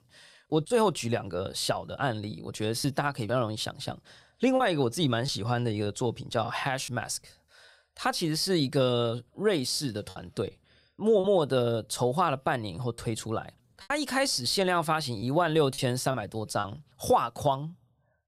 。我最后举两个小的案例，我觉得是大家可以比较容易想象。另外一个我自己蛮喜欢的一个作品叫 Hash Mask，它其实是一个瑞士的团队默默的筹划了半年以后推出来。它一开始限量发行一万六千三百多张画框。